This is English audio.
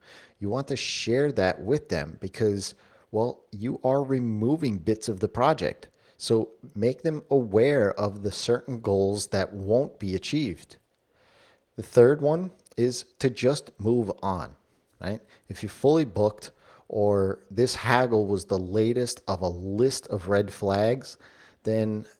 you want to share that with them because well you are removing bits of the project so make them aware of the certain goals that won't be achieved the third one is to just move on right if you fully booked or this haggle was the latest of a list of red flags, then